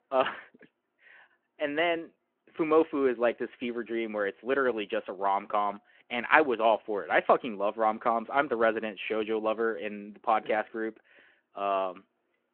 and then... Fumofu is like this fever dream where it's literally just a rom com, and I was all for it. I fucking love rom coms. I'm the resident shojo lover in the podcast group, um,